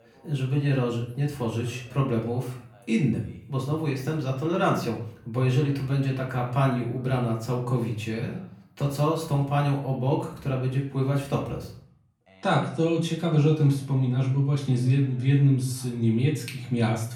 żeby nie tworzyć problemów innym, bo znowu jestem za tolerancją, bo jeżeli tu będzie taka pani ubrana całkowicie, to co z tą panią obok, która będzie pływać w topless? Tak, to ciekawe, że o tym wspominasz, bo właśnie jednym, w jednym z niemieckich miast